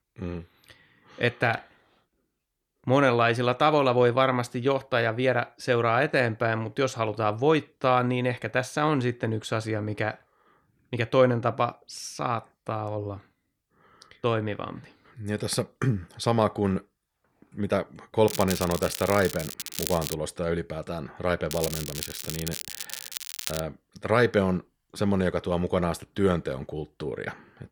Mm. Että monenlaisilla tavoilla voi varmasti johtaa ja viedä seuraa eteenpäin, mutta jos halutaan voittaa, niin ehkä tässä on sitten yksi asia, mikä, mikä toinen tapa saattaa olla toimivampi. Ja tässä sama kuin mitä Kolpanin sanoi tästä raipen tulosta ja ylipäätään raipen valmentamisesta, niin ää, raipe on semmoinen, joka tuo mukanaan sitä työnteon kulttuuria,